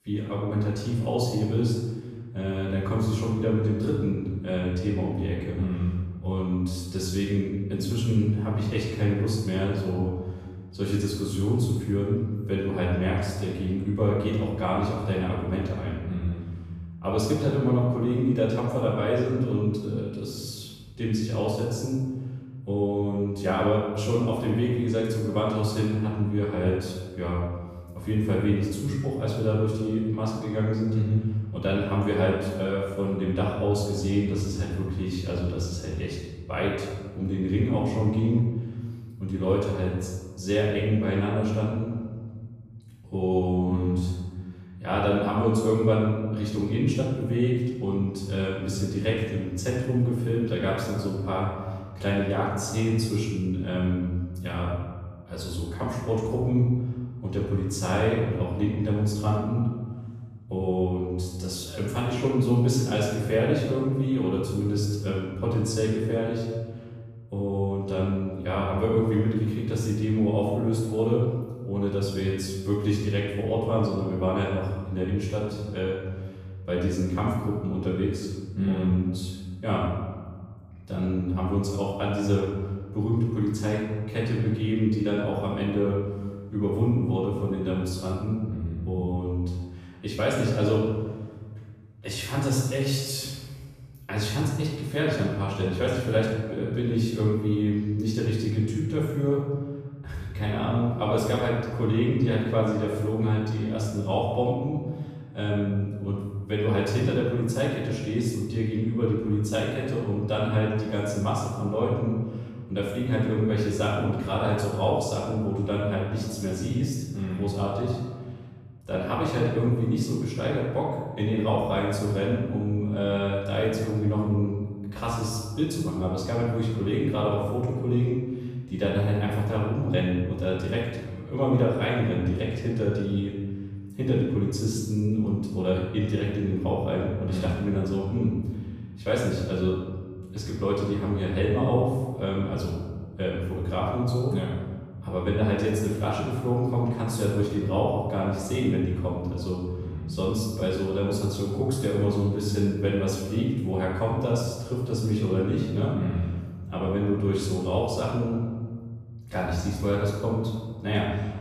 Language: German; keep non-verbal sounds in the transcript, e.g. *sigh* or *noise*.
argumentativ aushebelst, äh, dann kommen sie schon wieder mit dem dritten äh, Thema um die Ecke. Mm. Und deswegen, inzwischen habe ich echt keine Lust mehr, so solche Diskussionen zu führen, wenn du halt merkst, der Gegenüber geht auch gar nicht auf deine Argumente ein. Mm. Aber es gibt halt immer noch Kollegen, die da tapfer dabei sind und äh, das dem sich aussetzen. Und ja, aber schon auf dem Weg, wie gesagt, zum Gewandhaus hin hatten wir halt, ja, auf jeden Fall wenig Zuspruch, als wir da durch die Massen gegangen sind. Mhm. Und dann haben wir halt äh, von dem Dach aus gesehen, dass es halt wirklich, also dass es halt echt weit um den Ring auch schon ging und die Leute halt sehr eng beieinander standen. Und mhm. ja, dann haben wir uns irgendwann Richtung Innenstadt bewegt und äh, ein bisschen direkt im Zentrum gefilmt. Da gab es dann so ein paar kleine Jagdszenen zwischen, ähm, ja, also so Kampfsportgruppen und der Polizei und auch linken Demonstranten und das empfand ich schon so ein bisschen als gefährlich irgendwie oder zumindest ähm, potenziell gefährlich und dann ja haben wir irgendwie mitgekriegt, dass die Demo aufgelöst wurde, ohne dass wir jetzt wirklich direkt vor Ort waren, sondern wir waren halt noch in der Innenstadt äh, bei diesen Kampfgruppen unterwegs hm. und ja dann haben wir uns auch an diese berühmte Polizeikette begeben, die dann auch am Ende überwunden wurde von den Demonstranten. Mhm. Und ich weiß nicht, also ich fand das echt, also ich fand es echt gefährlich an ein paar Stellen. Ich weiß nicht, vielleicht bin ich irgendwie nicht der richtige Typ dafür. *laughs* Keine Ahnung. Aber es gab halt Kollegen, die halt quasi der Flogen halt die ersten Rauchbomben. Ähm, und wenn du halt hinter der Polizeikette stehst und dir gegenüber die Polizeikette und dann halt die ganze Masse von Leuten. Und da fliegen halt irgendwelche Sachen und gerade halt so Rauchsachen, wo du dann halt nichts mehr siehst, hm. großartig, dann habe ich halt irgendwie nicht so gesteigert Bock, in den Rauch reinzurennen, um äh, da jetzt irgendwie noch ein krasses Bild zu machen. Aber es gab halt wirklich Kollegen, gerade auch Fotokollegen, die dann halt einfach da rumrennen und da direkt immer wieder reinrennen, direkt hinter die hinter die Polizisten und oder in, direkt in den Rauch rein. Und hm. ich dachte mir dann so, hm, ich weiß nicht, also es gibt Leute, die haben hier Helme auf, ähm, also äh, Fotografen und so. Ja. Aber wenn da halt jetzt eine Flasche geflogen kommt, kannst du ja durch den Rauch auch gar nicht sehen, wenn die kommt. Also mhm. sonst bei so Demonstrationen guckst du ja immer so ein bisschen, wenn was fliegt, woher kommt das? Trifft das mich oder nicht? Ne? Mhm. Aber wenn du durch so Rauchsachen gar nicht siehst, woher das kommt. Naja,